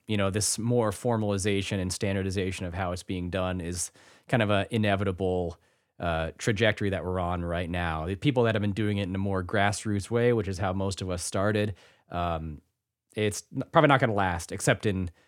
You know, this more formalization and standardization of how it's being done is kind of an inevitable. Uh, trajectory that we're on right now. The people that have been doing it in a more grassroots way, which is how most of us started, um, it's probably not going to last, except in